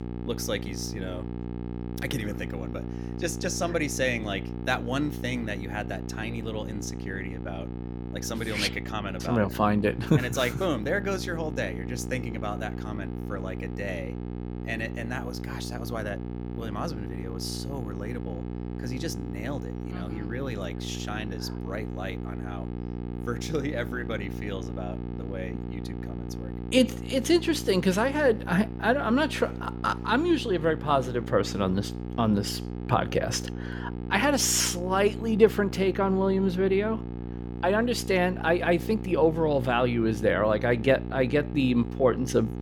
looks like he's, you know, I can't even think of one, but just, just somebody saying like that one thing that you had that tiny little insecurity about, like somebody will make a comment about, somebody it will find it, and it's like, boom, there goes your whole day. You're just thinking about that comment for like a day, and it, and that was, gosh, that was why that William Osmond video was so relatable. Cause he just nailed it, you know. Mm-hmm. He really like shined his bright light on how virtually everybody feels about the way YouTube comments work. It's it's interesting because I had I, I I'm not sure tr- I'm usually a very positive person on this on this podcast. I had a slightly different take on Williams' video. I understand. I, I think the overall value is there. Like, I get, I get the importance of